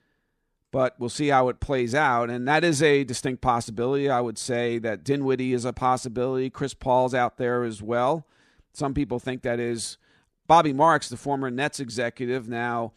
But we'll see how it plays out. And that is a distinct possibility. I would say that Dinwiddie is a possibility. Chris Paul's out there as well. Some people think that is Bobby Marks, the former Nets executive, now